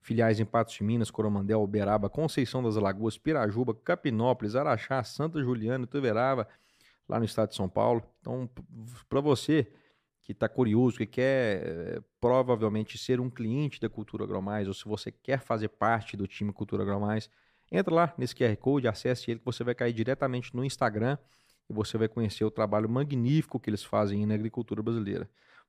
filiais em Patos de Minas, Coromandel, Uberaba, Conceição das Lagoas, Pirajuba, Capinópolis, Araxá, Santa Juliana e Tuverava, lá no estado de São Paulo. Então, para você que está curioso, que quer provavelmente ser um cliente da Cultura Agromais, ou se você quer fazer parte do time Cultura Agromais, entra lá nesse QR Code, acesse ele, que você vai cair diretamente no Instagram e você vai conhecer o trabalho magnífico que eles fazem na agricultura brasileira.